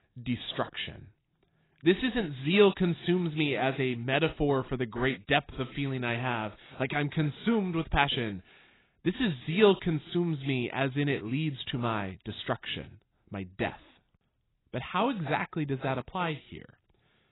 destruction this isn't zeal consumes me as a metaphor for the great depth of feeling i have like i'm consumed with passion this is zeal consumes me as in it leads to my destruction, my death. But how exactly does that apply here?